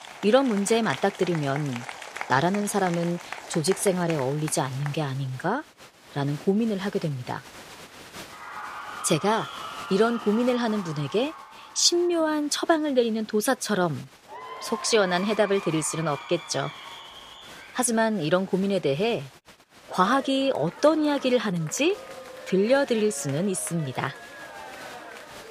이런 문제에 맞닥뜨리면 나라는 사람은 조직생활에 어울리지 않는 게 아닌가? 라는 고민을 하게 됩니다. 제가 이런 고민을 하는 분에게 신묘한 처방을 내리는 도사처럼 속시원한 해답을 드릴 수는 없겠죠. 하지만 이런 고민에 대해 과학이 어떤 이야기를 하는지 들려드릴 수는 있습니다.